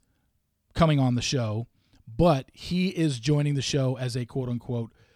coming on the show, but he is joining the show as a quote-unquote